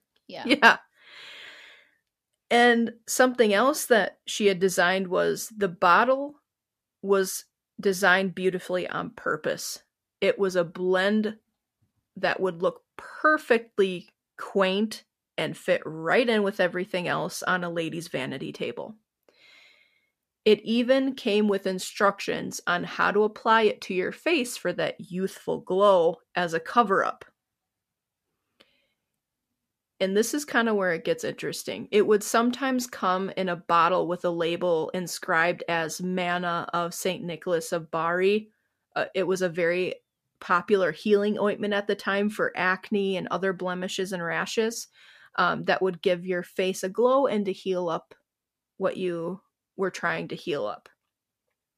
yeah. Yeah. And something else that she had designed was the bottle was designed beautifully on purpose. It was a blend that would look perfectly quaint and fit right in with everything else on a lady's vanity table it even came with instructions on how to apply it to your face for that youthful glow as a cover up and this is kind of where it gets interesting it would sometimes come in a bottle with a label inscribed as manna of saint nicholas of bari uh, it was a very Popular healing ointment at the time for acne and other blemishes and rashes, um, that would give your face a glow and to heal up what you were trying to heal up.